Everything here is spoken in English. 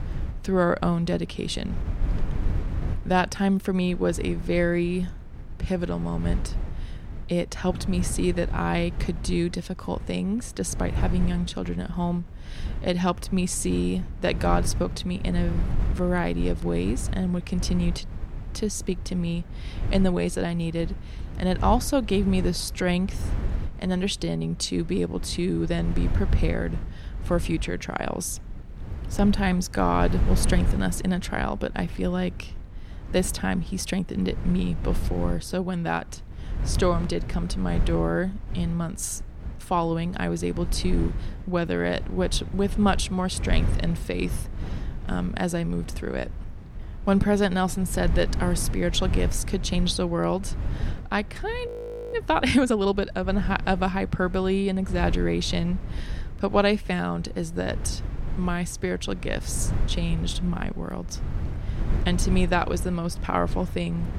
through our own dedication. That time for me was a very pivotal moment. It helped me see that I could do difficult things despite having young children at home. It helped me see that God spoke to me in a variety of ways and would continue to to speak to me in the ways that I needed. And it also gave me the strength and understanding to be able to then be prepared for future trials. Sometimes God will strengthen us in a trial, but I feel like this time he strengthened me before. So when that storm did come to my door in months following, I was able to weather it which with much more strength and faith um, as I moved through it. When President Nelson said that our spiritual gifts could change the world, I kind of thought it was a little bit of, an, of a hyperbole and exaggeration. But what I found is that my spiritual gifts changed my world. And to me, that was the most powerful thing.